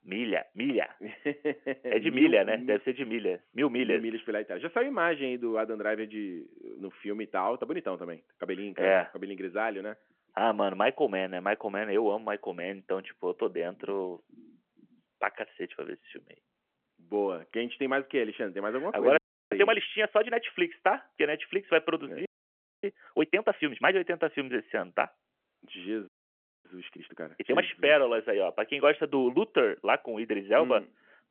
Milha. Milha. É de mil, milha, né? Mil, Deve ser de milha. Mil milhas. Mil milhas pela Já saiu imagem aí do Adam Driver de, no filme e tal. Tá bonitão também. Cabelinho, cabelinho, é. cabelinho grisalho, né? Ah, mano, Michael Mann, né? Michael Mann. Eu amo Michael Mann. Então, tipo, eu tô dentro pra cacete pra ver esse filme aí. Boa, que a gente tem mais o que, Alexandre? Tem mais alguma Agora coisa Agora tem aí? uma listinha só de Netflix, tá? Porque a Netflix vai produzir é. 80 filmes Mais de 80 filmes esse ano, tá? Jesus Cristo, cara E Jesus. tem umas pérolas aí, ó Pra quem gosta do Luthor, lá com o Idris Elba